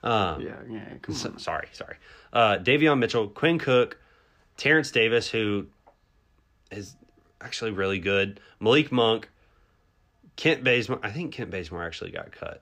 Um, yeah, yeah. Come on. So, sorry, sorry. Uh, Davion Mitchell, Quinn Cook, Terrence Davis, who is actually really good. Malik Monk, Kent Bazemore. I think Kent Bazemore actually got cut.